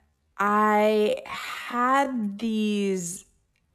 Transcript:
I had these